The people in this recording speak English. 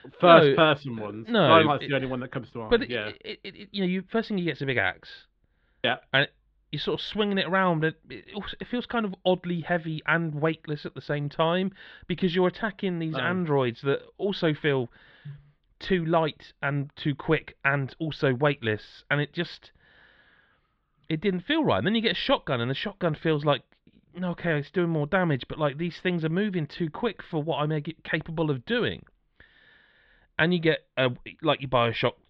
first-person no, ones. No, so That's the it, only one that comes to mind. But it, yeah. it, it, it, you know, you first thing you get's a big axe. Yeah, and it, you're sort of swinging it around. It, it feels kind of oddly heavy and weightless at the same time because you're attacking these oh. androids that also feel too light and too quick and also weightless. And it just it didn't feel right. And then you get a shotgun, and the shotgun feels like. Okay, it's doing more damage, but like these things are moving too quick for what I'm capable of doing. And you get a like you buy a shock